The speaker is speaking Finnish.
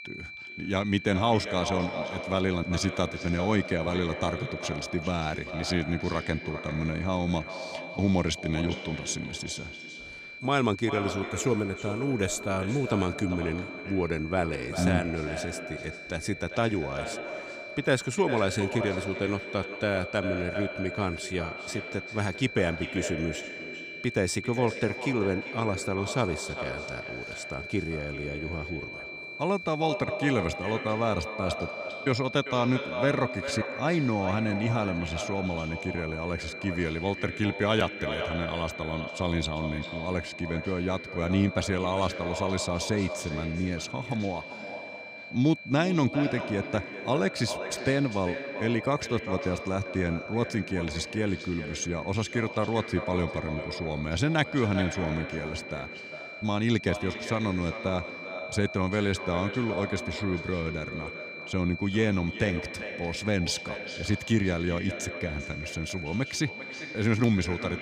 Ja miten hauskaa se on, että välillä ne sitaatit menee oikea välillä tarkoituksellisesti väärin. Niin siitä niin rakentuu tämmöinen ihan oma humoristinen juttunsa sinne sisään. Maailmankirjallisuutta suomennetaan uudestaan muutaman kymmenen vuoden välein säännöllisesti, mm. että sitä tajuaisi. Pitäisikö suomalaiseen kirjallisuuteen ottaa tämä tämmöinen rytmi kans, ja sitten vähän kipeämpi kysymys. Pitäisikö Volter Kilven Alastalon salissa kääntää uudestaan kirjailija Juha Hurme? Aloitetaan Volter Kilvestä, aloitetaan väärästä päästä. Jos otetaan nyt verrokiksi, ainoa hänen ihailemansa suomalainen kirjailija Aleksis Kivi, eli Volter Kilpi ajatteli, että hänen Alastalon salinsa on niin Aleksis Kiven työn jatko ja niinpä siellä Alastalon salissa on seitsemän mieshahmoa. Mutta näin on kuitenkin, että Alexis Stenval eli 12-vuotiaasta lähtien ruotsinkielisessä kielikylvyssä ja osasi kirjoittaa ruotsia paljon paremmin kuin suomea. Ja se näkyy hänen suomen kielestään. Mä oon ilkeästi joskus sanonut, että seitsemän veljestä on kyllä oikeasti Schubröderna. Se on niin kuin Jenom Tengt Svenska. Ja sitten kirjailija on itse kääntänyt sen suomeksi. Esimerkiksi